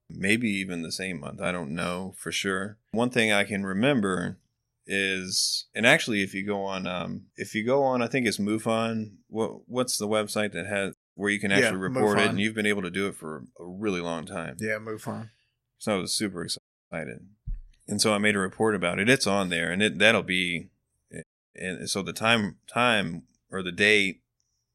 maybe even the same month. I don't know for sure. One thing I can remember is and actually if you go on um if you go on I think it's MUFON, what what's the website that has where you can actually report it and you've been able to do it for a really long time. Yeah, MUFON. So I was super excited. And so I made a report about it. It's on there and it that'll be and so the time time or the date,